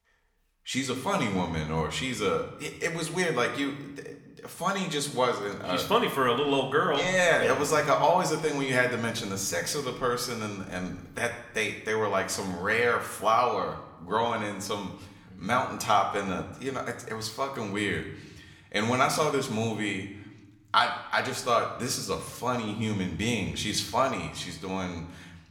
she's a funny woman or she's a it was weird like you funny just wasn't a, she's funny for a little old girl yeah, yeah. it was like a, always a thing when you had to mention the sex of the person and and that they they were like some rare flower growing in some mountaintop in a you know it, it was fucking weird and when i saw this movie i i just thought this is a funny human being she's funny she's doing